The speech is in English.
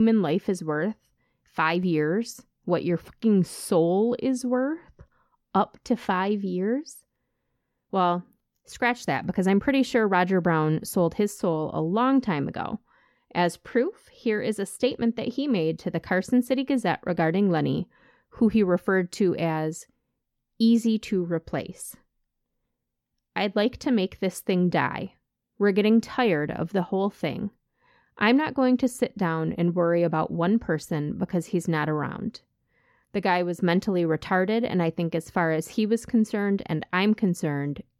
life is worth? Five years? What your fucking soul is worth? Up to five years? Well, scratch that because I'm pretty sure Roger Brown sold his soul a long time ago. As proof, here is a statement that he made to the Carson City Gazette regarding Lenny, who he referred to as easy to replace. I'd like to make this thing die. We're getting tired of the whole thing. I'm not going to sit down and worry about one person because he's not around. The guy was mentally retarded, and I think, as far as he was concerned and I'm concerned,